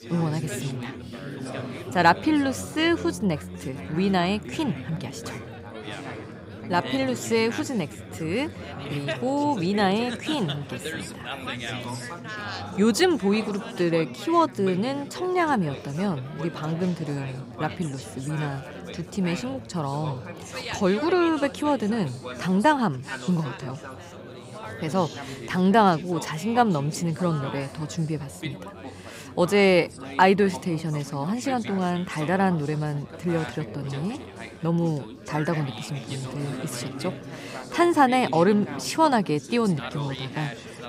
응원하겠습니다. 자, 라필루스, 후즈 넥스트, 위나의 퀸 함께하시죠. 라필루스의 후즈 넥스트 그리고 위나의 퀸 함께했습니다. 요즘 보이 그룹들의 키워드는 청량함이었다면 우리 방금 들은 라필로스, 위나 두 팀의 신곡처럼 걸 그룹의 키워드는 당당함인 것 같아요. 그래서 당당하고 자신감 넘치는 그런 노래 더 준비해봤습니다. 어제 아이돌 스테이션에서 한 시간 동안 달달한 노래만 들려드렸더니 너무 달다고 느끼신 분들 있으셨죠? 탄산에 얼음 시원하게 띄운 느낌으로다가